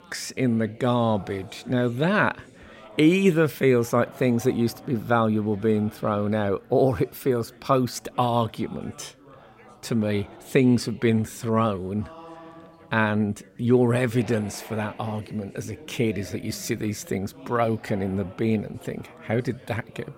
in the garbage now that either feels like things that used to be valuable being thrown out or it feels post argument to me things have been thrown and your evidence for that argument as a kid is that you see these things broken in the bin and think how did that get